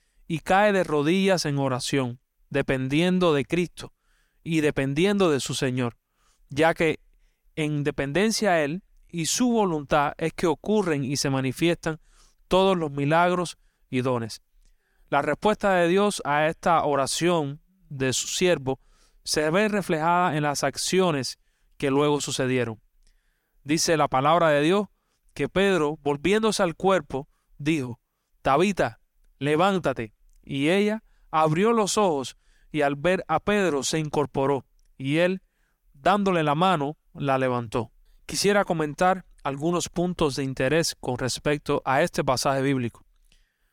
y cae de rodillas en oración, dependiendo de Cristo y dependiendo de su Señor, ya que en dependencia a él, y su voluntad es que ocurren y se manifiestan todos los milagros y dones. La respuesta de Dios a esta oración de su siervo se ve reflejada en las acciones que luego sucedieron. Dice la palabra de Dios que Pedro, volviéndose al cuerpo, dijo, Tabita, levántate. Y ella abrió los ojos y al ver a Pedro se incorporó, y él, dándole la mano, la levantó. Quisiera comentar algunos puntos de interés con respecto a este pasaje bíblico.